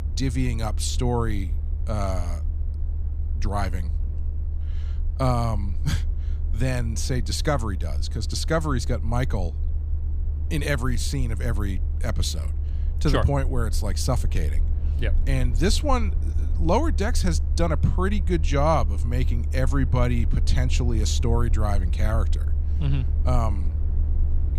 divvying up story uh, driving um, than, say, Discovery does because Discovery's got Michael. In every scene of every episode, to sure. the point where it's like suffocating. Yeah, and this one, Lower Decks has done a pretty good job of making everybody potentially a story driving character. Because